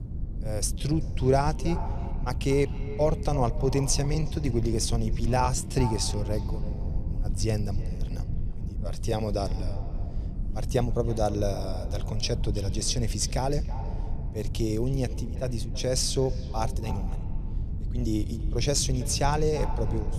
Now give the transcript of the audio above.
eh, strutturati ma che portano al potenziamento di quelli che sono i pilastri che sorreggono un'azienda moderna. Quindi, partiamo partiamo proprio dal, dal concetto della gestione fiscale, perché ogni attività di successo parte dai numeri. E quindi, il processo iniziale è proprio